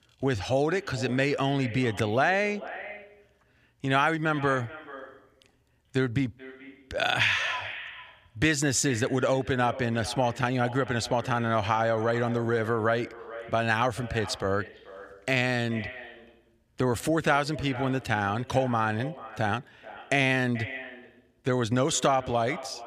withhold it because it may only be a delay. You know, I remember there'd be. Uh, Businesses that would open up in a small town. You know, I grew up in a small town in Ohio, right on the river, right about an hour from Pittsburgh. And there were 4,000 people in the town, coal mining town. And there was no stoplights.